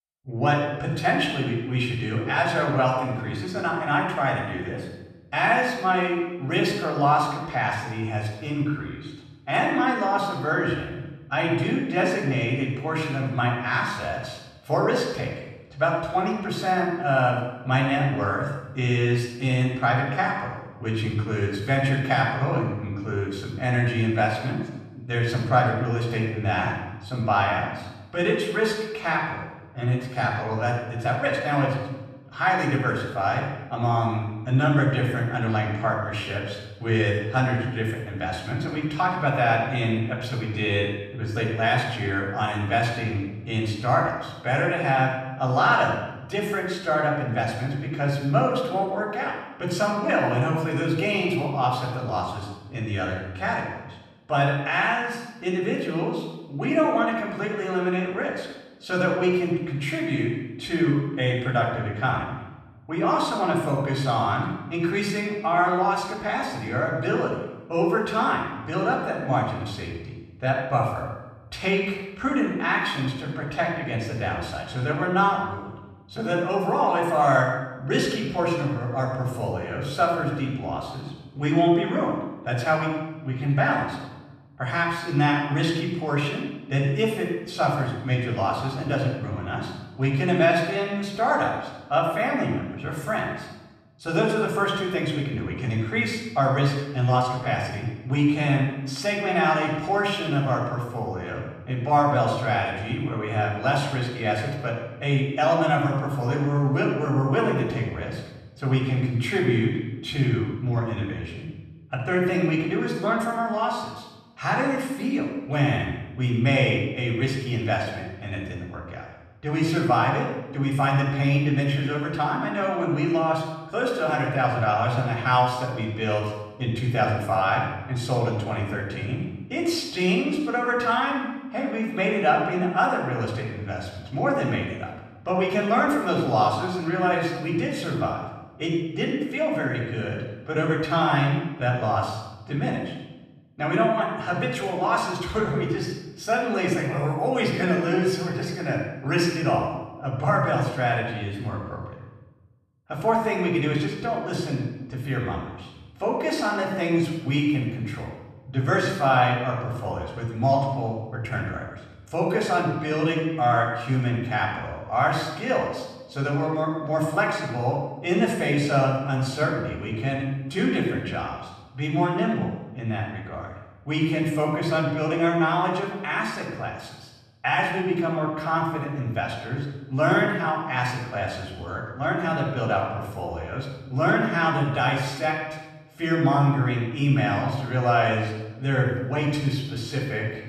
What potentially we should do as our wealth increases, and I, and I try to do this, as my risk or loss capacity has increased and my loss aversion, I do designate a portion of my assets for risk taking. It's about 20% of my net worth is in private capital, which includes venture capital and includes some energy investments. There's some private real estate in that, some buyouts, but it's risk capital and its capital that it's at risk. Now it's highly diversified among a number of different underlying partnerships with hundreds of different investments and we've talked about that in episode we did it was late last year on investing in startups. Better to have a lot of different startup investments because most won't work out, but some will and hopefully those gains will offset the losses in the other categories. But as individuals, we don't want to completely eliminate risk so that we can contribute to a productive economy we also want to focus on increasing our loss capacity our ability over time build up that margin of safety that buffer take prudent actions to protect against the downside so that we're not ruined so that overall if our risky portion of our portfolio suffers deep losses we won't be ruined that's how we, we can balance it perhaps in that risky portion that if it suffers major losses and doesn't ruin us we can invest in the startups of family members or friends so those are the first two things we can do we can increase our risk and loss capacity we can segment out a portion of our portfolio a barbell strategy where we have less risky assets but a element of our portfolio where we're willing to take risk so we can contribute to more innovation a third thing we can do is learn from our losses how did it feel when we made a risky investment and it didn't work out. Do we survive it? Do we find the pain diminishes over time? I know when we lost close to $100,000 on the house that we built in 2005 and sold in 2013, it stings, but over time, hey, we've made it up in other real estate investments, more than made it up. But we can learn from those losses and realize we did survive. It didn't feel very good, but over time, that loss diminished. Now, we don't want habitual losses to where we just, Suddenly, it's like, well, we're always going to lose, so we're just going to risk it all. A barbell strategy is more appropriate. A fourth thing we could do is just don't listen to fear mongers. Focus on the things we can control, diversify our portfolios with multiple return drivers. Focus on building our human capital, our skills, so that we're more, more flexible in the face of uncertainty. We can do different jobs, be more nimble in that regard. We can focus on building our knowledge of asset classes. As we become more confident investors, learn how asset classes work, learn how to build out portfolios, learn how to dissect fear mongering emails to realize they're way too specific,